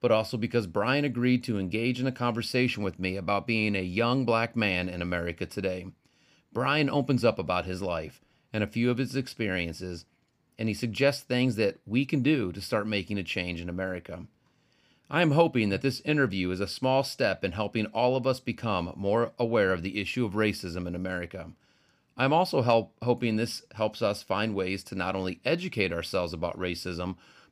but also because Brian agreed to engage in a conversation with me about being a young black man in America today. Brian opens up about his life and a few of his experiences. And he suggests things that we can do to start making a change in America. I am hoping that this interview is a small step in helping all of us become more aware of the issue of racism in America. I'm also help, hoping this helps us find ways to not only educate ourselves about racism,